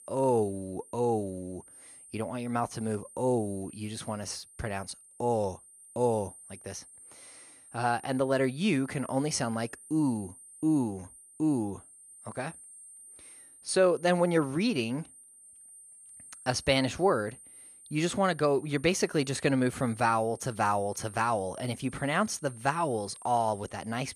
O, oh, O. Oh. You don't want your mouth to move O, oh, you just want to s- pronounce O, oh, O oh, like this. Uh, and the letter u can only sound like ooh ooh ooh okay so then when you're reading a spanish word you just want to go you're basically just going to move from vowel to vowel to vowel and if you pronounce the vowels all with that nice